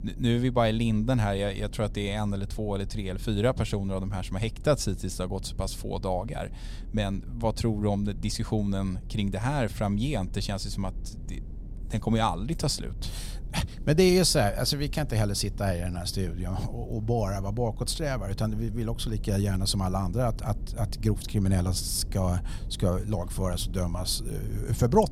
Nu är vi bara i linden här, jag, jag tror att det är en eller två eller tre eller fyra personer av de här som har häktats hittills, det har gått så pass få dagar. Men vad tror du om diskussionen kring det här framgent? Det känns ju som att det, den kommer ju aldrig ta slut. Men det är ju så här, alltså vi kan inte heller sitta här i den här studion och bara vara bakåtsträvare. Vi vill också lika gärna som alla andra att, att, att grovt kriminella ska, ska lagföras och dömas för